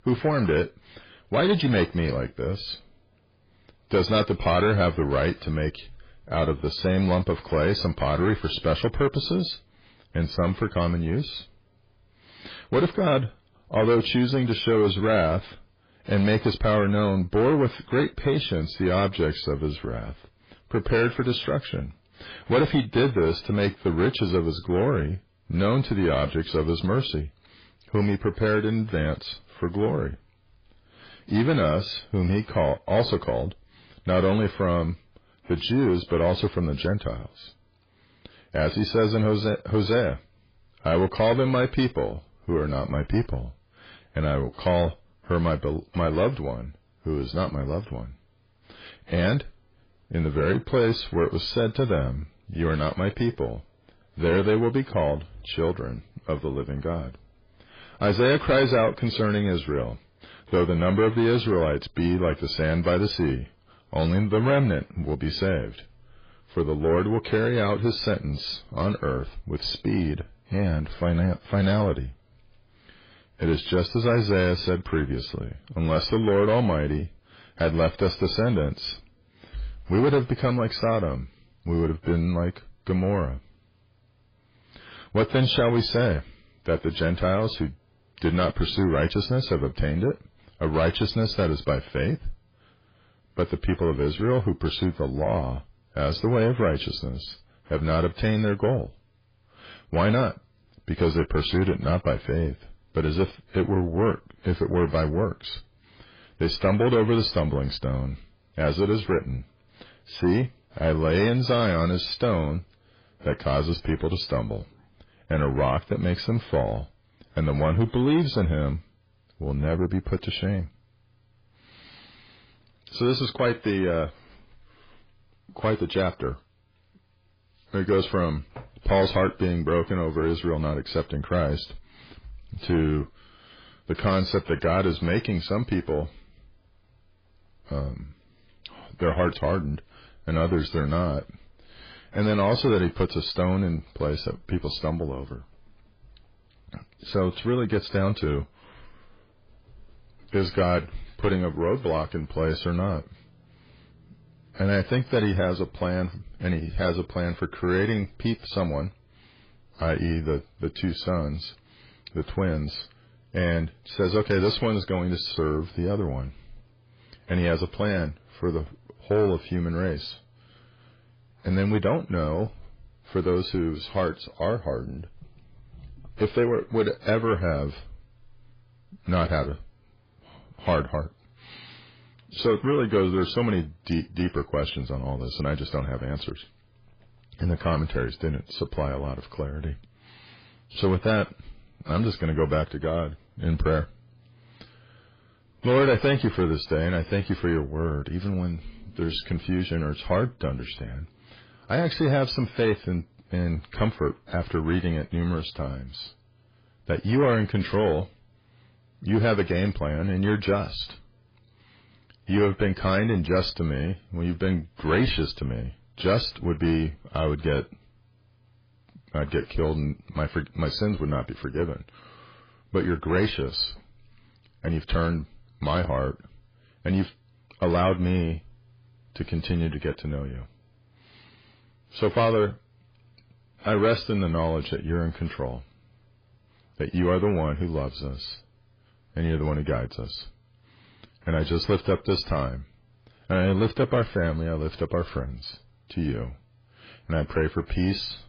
who formed it, Why did you make me like this? Does not the potter have the right to make out of the same lump of clay some pottery for special purposes and some for common use? What if God, although choosing to show his wrath, and make his power known, bore with great patience the objects of his wrath, prepared for destruction. What if he did this to make the riches of his glory known to the objects of his mercy, whom he prepared in advance for glory? Even us, whom he call, also called, not only from the Jews, but also from the Gentiles. As he says in Hosea, Hosea I will call them my people who are not my people, and I will call or my be- my loved one who is not my loved one and in the very place where it was said to them you are not my people there they will be called children of the living god isaiah cries out concerning israel though the number of the israelites be like the sand by the sea only the remnant will be saved for the lord will carry out his sentence on earth with speed and fina- finality it is just as Isaiah said previously, unless the Lord Almighty had left us descendants, we would have become like Sodom, we would have been like Gomorrah. What then shall we say? That the Gentiles who did not pursue righteousness have obtained it? A righteousness that is by faith? But the people of Israel who pursued the law as the way of righteousness have not obtained their goal. Why not? Because they pursued it not by faith. But as if it were work, if it were by works, they stumbled over the stumbling stone, as it is written, "See, I lay in Zion a stone, that causes people to stumble, and a rock that makes them fall." And the one who believes in him will never be put to shame. So this is quite the uh, quite the chapter. It goes from Paul's heart being broken over Israel not accepting Christ. To the concept that God is making some people, um, their hearts hardened, and others they're not, and then also that He puts a stone in place that people stumble over. So it really gets down to: Is God putting a roadblock in place or not? And I think that He has a plan, and He has a plan for creating peep someone, i.e., the the two sons the twins and says okay this one is going to serve the other one and he has a plan for the whole of human race and then we don't know for those whose hearts are hardened if they were would ever have not had a hard heart so it really goes there's so many de- deeper questions on all this and I just don't have answers and the commentaries didn't supply a lot of clarity so with that I'm just going to go back to God in prayer. Lord, I thank you for this day, and I thank you for your word, even when there's confusion or it's hard to understand. I actually have some faith and comfort after reading it numerous times, that you are in control, you have a game plan, and you're just. You have been kind and just to me. When well, you've been gracious to me, just would be I would get... I'd get killed, and my my sins would not be forgiven, but you're gracious, and you've turned my heart, and you've allowed me to continue to get to know you. so Father, I rest in the knowledge that you're in control, that you are the one who loves us, and you're the one who guides us, and I just lift up this time, and I lift up our family, I lift up our friends to you, and I pray for peace.